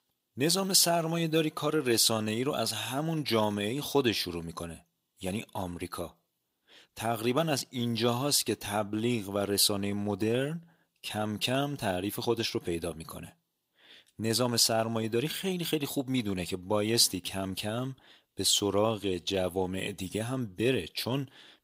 نظام سرمایه داری کار رسانه ای رو از همون جامعه خودش شروع میکنه یعنی آمریکا. تقریبا از اینجا هاست که تبلیغ و رسانه مدرن کم کم تعریف خودش رو پیدا میکنه. نظام سرمایه داری خیلی خیلی خوب میدونه که بایستی کم کم به سراغ جوامع دیگه هم بره چون